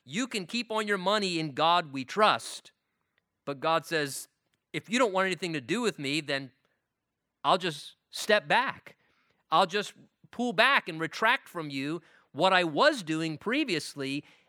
You can keep on your money in God we trust. But God says, if you don't want anything to do with me, then I'll just step back. I'll just pull back and retract from you what I was doing previously,